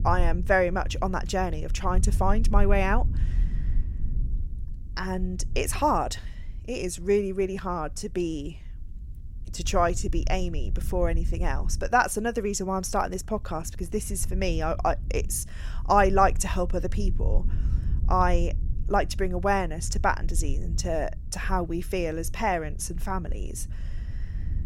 I am very much on that journey of trying to find my way out. And it's hard. It is really, really hard to be, to try to be Amy before anything else. But that's another reason why I'm starting this podcast, because this is for me. I, I, it's, I like to help other people, I like to bring awareness to Batten disease and to, to how we feel as parents and families.